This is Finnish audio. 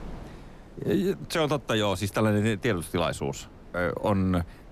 Se on totta, joo, siis tällainen tiedotustilaisuus on.